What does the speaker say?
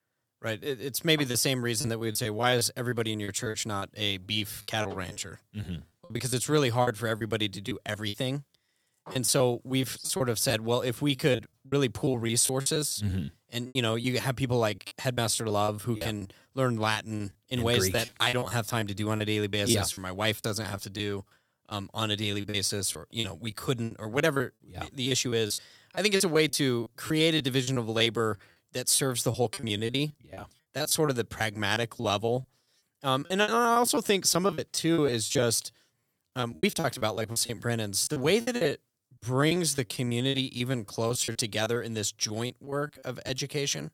right? It, it's maybe the same reason that we would say, why is everybody in your church not a beef cattle rancher? Mm-hmm. Well, because it's really hard for everybody to do everything. And so we've sort of said, well, if we could really pool resources. Mm-hmm and you know you have people like headmaster love who yeah. can learn latin in, in ways Greek. that i don't have time to do on a daily basis yeah. or my wife doesn't have to do um, on a daily basis or you know we couldn't or whatever yeah. the issue is i think it's a way to create a division of labor that serves the whole community yeah that's sort of the pragmatic level um, and i also think some of it too is just um, we've talked about like with saint Brennan's, the way that it brings the community even closer together in this joint work of education